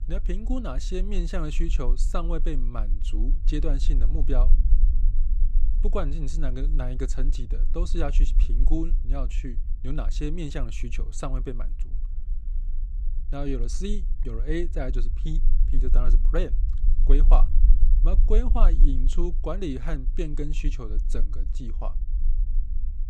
你要评估哪些面向的需求尚未被满足，阶段性的目标。不管你是哪个哪一个层级的，都是要去评估你要去有哪些面向的需求尚未被满足。后有了 C，有了 A，再来就是 P，P 就当然是 Plan 规划。我们要规划引出管理和变更需求的整个计划